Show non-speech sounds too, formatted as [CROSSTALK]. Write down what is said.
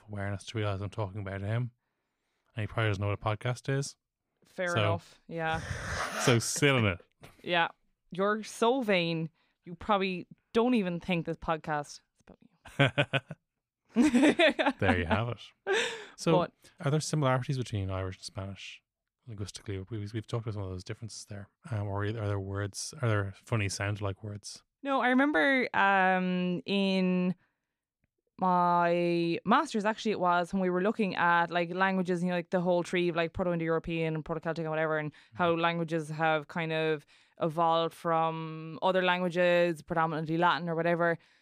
awareness to realize I'm talking about him. And he probably doesn't know what a podcast is. Fair so, enough. Yeah. [LAUGHS] so silly, <stealing it. laughs> Yeah. You're so vain, you probably don't even think this podcast is about [LAUGHS] you. There you have it. So, but, are there similarities between Irish and Spanish? Linguistically, we've talked about some of those differences there. Um, or are there words? Are there funny sound-like words? No, I remember um, in my master's actually it was when we were looking at like languages, you know, like the whole tree of like Proto-Indo-European and Proto-Celtic and whatever, and mm-hmm. how languages have kind of evolved from other languages, predominantly Latin or whatever.